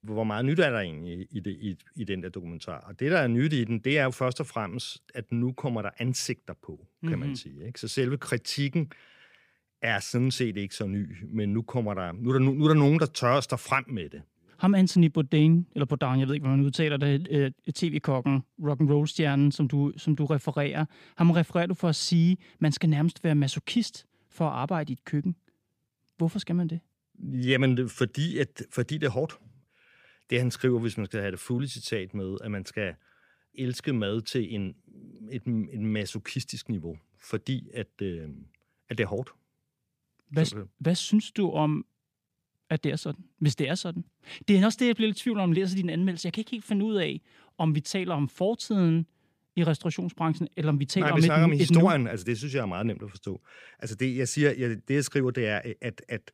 Hvor meget nyt er der egentlig i, det, i, i den der dokumentar? Og det, der er nyt i den, det er jo først og fremmest, at nu kommer der ansigter på, kan mm-hmm. man sige. Ikke? Så selve kritikken er sådan set ikke så ny. Men nu, kommer der, nu, nu er der nogen, der tør at stå frem med det ham Anthony Bourdain, eller Bourdain, jeg ved ikke, hvordan man udtaler det, er, tv-kokken, rock'n'roll-stjernen, som du, som du refererer, ham refererer du for at sige, at man skal nærmest være masokist for at arbejde i et køkken. Hvorfor skal man det? Jamen, fordi, at, fordi det er hårdt. Det, han skriver, hvis man skal have det fulde citat med, at man skal elske mad til en, et, et masokistisk niveau, fordi at, at, det er hårdt. hvad, hvad synes du om, at det er sådan. Hvis det er sådan. Det er også det, jeg bliver lidt tvivl om, læser din anmeldelse. Jeg kan ikke helt finde ud af, om vi taler om fortiden i restaurationsbranchen, eller om vi taler Nej, om, vi et, om et historien. Nu. altså Det synes jeg er meget nemt at forstå. Altså, det, jeg siger, jeg, det, jeg skriver, det er, at, at